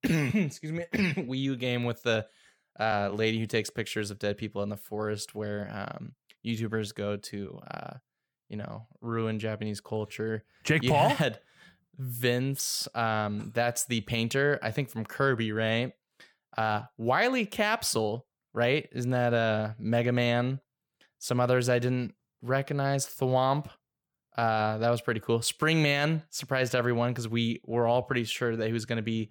excuse me Wii U game with the uh, lady who takes pictures of dead people in the forest where um, YouTubers go to, uh, you know, ruin Japanese culture. Jake Paul. Vince. Um, that's the painter, I think from Kirby, right? Uh, Wiley Capsule, right? Isn't that a Mega Man? Some others I didn't recognize. Thwomp. Uh, that was pretty cool. Springman surprised everyone because we were all pretty sure that he was gonna be